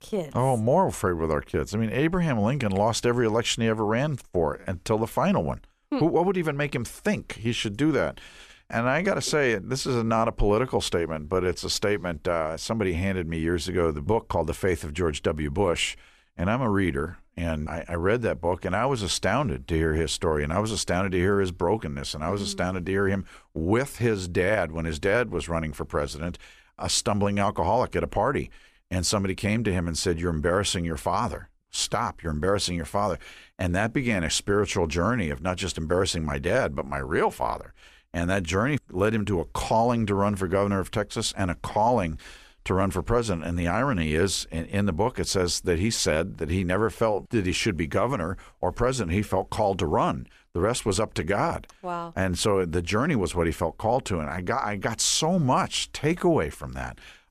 kids. Oh, more afraid with our kids. I mean, Abraham Lincoln lost every election he ever ran for until the final one. Hmm. What would even make him think he should do that? And I got to say, this is a, not a political statement, but it's a statement uh, somebody handed me years ago the book called The Faith of George W. Bush. And I'm a reader, and I, I read that book, and I was astounded to hear his story, and I was astounded to hear his brokenness, and I was mm-hmm. astounded to hear him with his dad when his dad was running for president, a stumbling alcoholic at a party. And somebody came to him and said, You're embarrassing your father. Stop. You're embarrassing your father. And that began a spiritual journey of not just embarrassing my dad, but my real father. And that journey led him to a calling to run for governor of Texas and a calling to run for president. And the irony is, in, in the book, it says that he said that he never felt that he should be governor or president. He felt called to run. The rest was up to God. Wow. And so the journey was what he felt called to. And I got I got so much takeaway from that.